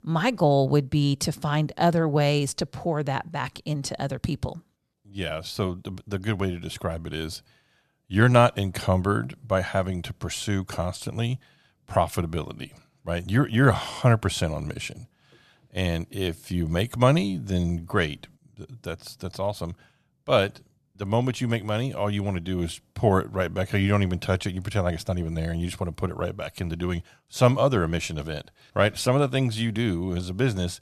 my goal would be to find other ways to pour that back into other people. Yeah. So the, the good way to describe it is, you're not encumbered by having to pursue constantly profitability, right? You're you're hundred percent on mission, and if you make money, then great. That's that's awesome. But. The moment you make money, all you want to do is pour it right back. You don't even touch it. You pretend like it's not even there, and you just want to put it right back into doing some other emission event. Right? Some of the things you do as a business,